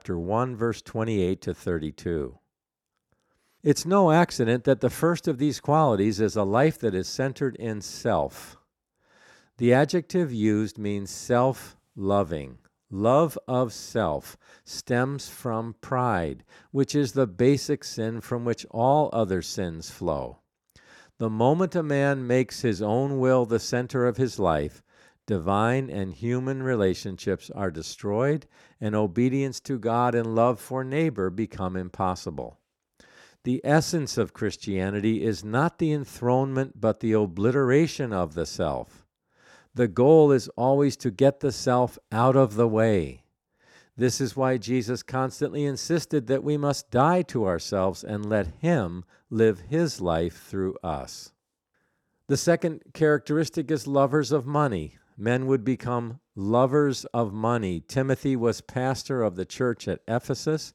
1, verse 28 to 32. It's no accident that the first of these qualities is a life that is centered in self. The adjective used means self loving. Love of self stems from pride, which is the basic sin from which all other sins flow. The moment a man makes his own will the center of his life, divine and human relationships are destroyed, and obedience to God and love for neighbor become impossible. The essence of Christianity is not the enthronement but the obliteration of the self. The goal is always to get the self out of the way. This is why Jesus constantly insisted that we must die to ourselves and let Him live His life through us. The second characteristic is lovers of money. Men would become lovers of money. Timothy was pastor of the church at Ephesus,